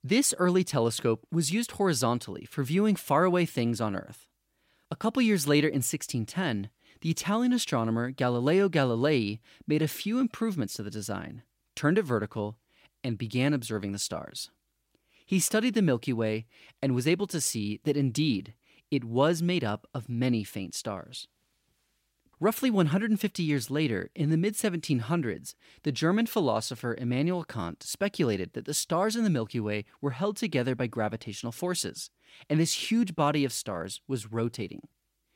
This early telescope was used horizontally for viewing faraway things on Earth. A couple years later in 1610, the Italian astronomer Galileo Galilei made a few improvements to the design, turned it vertical, and began observing the stars. He studied the Milky Way and was able to see that indeed it was made up of many faint stars. Roughly 150 years later, in the mid 1700s, the German philosopher Immanuel Kant speculated that the stars in the Milky Way were held together by gravitational forces, and this huge body of stars was rotating.